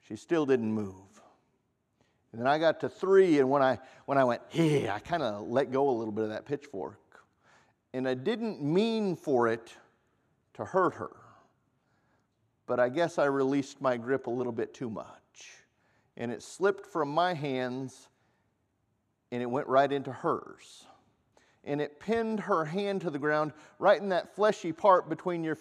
she still didn't move. And then I got to three, and when I, when I went, hey, I kind of let go a little bit of that pitchfork. And I didn't mean for it to hurt her, but I guess I released my grip a little bit too much. And it slipped from my hands and it went right into hers. And it pinned her hand to the ground, right in that fleshy part between your